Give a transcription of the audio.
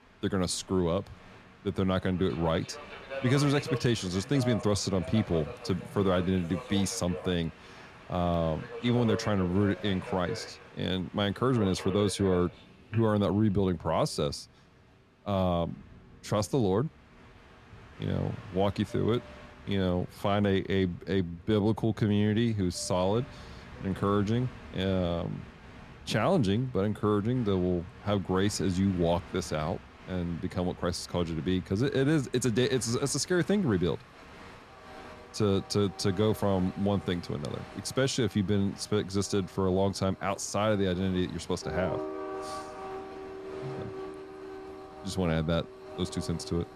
they're going to screw up that they're not going to do it right because there's expectations there's things being thrusted on people to for their identity to be something um, even when they're trying to root it in christ and my encouragement is for those who are who are in that rebuilding process um, trust the lord you know, walk you through it. You know, find a a a biblical community who's solid and encouraging, um challenging but encouraging that will have grace as you walk this out and become what Christ has called you to be. Because it, it is, it's a it's it's a scary thing to rebuild. To to to go from one thing to another, especially if you've been existed for a long time outside of the identity that you're supposed to have. So, just want to add that those two cents to it.